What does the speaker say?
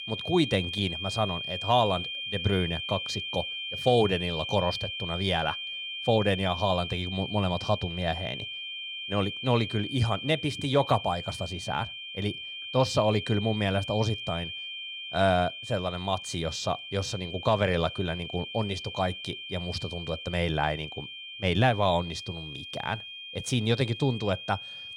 mutta kuitenkin mä sanon, että Haaland, De Bruyne, kaksikko ja Fodenilla korostettuna vielä. Foden ja Haaland teki molemmat hatun mieheeni ne oli, ne oli kyllä ihan, ne pisti joka paikasta sisään. Eli tuossa oli kyllä mun mielestä osittain öö, sellainen matsi, jossa, jossa niinku kaverilla kyllä niinku onnistui kaikki ja musta tuntui, että meillä ei, niinku, meillä ei vaan onnistunut mikään. Et siinä jotenkin tuntuu, että